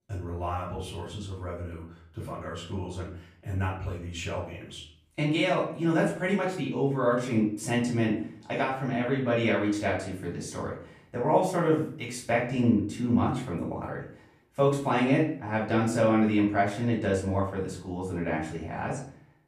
and reliable sources of revenue to fund our schools and, and not play these shell games and gail, you know, that's pretty much the overarching sentiment i got from everybody i reached out to for this story, that we're all sort of expecting too much from the lottery. folks playing it have done so under the impression it does more for the schools than it actually has.